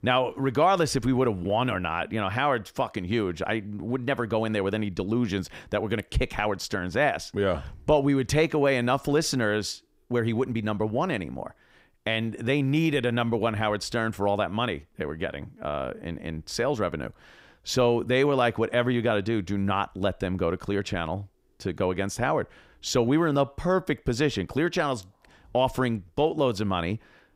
Now, regardless if we would have won or not, you know, Howard's fucking huge. I would never go in there with any delusions that we're going to kick Howard Stern's ass. Yeah. But we would take away enough listeners where he wouldn't be number one anymore. And they needed a number one Howard Stern for all that money they were getting uh, in, in sales revenue. So they were like, whatever you got to do, do not let them go to Clear Channel to go against Howard. So we were in the perfect position. Clear Channel's offering boatloads of money.